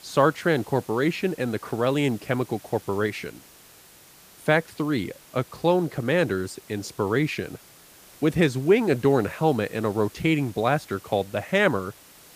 Sartran Corporation, and the Corellian Chemical Corporation. Fact 3, a Clone Commander's Inspiration. With his wing adorned helmet and a rotating blaster called the Hammer,